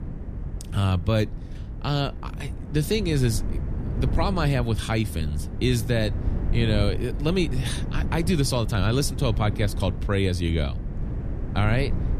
Uh but uh I, the thing is is the problem I have with hyphens is that, you know, let me I, I do this all the time. I listen to a podcast called Pray As You Go. All right.